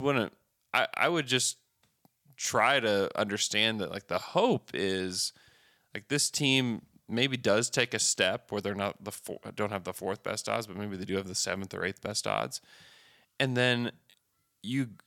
wouldn't. I, I would just try to understand that. Like the hope is, like this team maybe does take a step where they're not the four, don't have the fourth best odds, but maybe they do have the seventh or eighth best odds, and then you